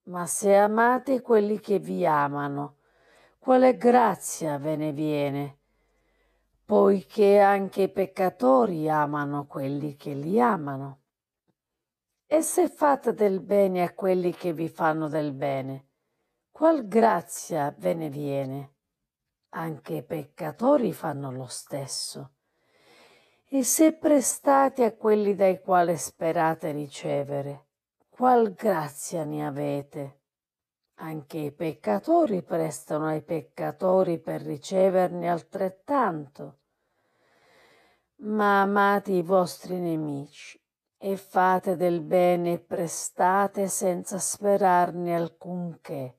Ma se amate quelli che vi amano, quale grazia ve ne viene? Poiché anche i peccatori amano quelli che li amano. E se fate del bene a quelli che vi fanno del bene, qual grazia ve ne viene? Anche i peccatori fanno lo stesso. E se prestate a quelli dai quali sperate ricevere, qual grazia ne avete? Anche i peccatori prestano ai peccatori per riceverne altrettanto. Ma amate i vostri nemici, e fate del bene e prestate senza sperarne alcunché,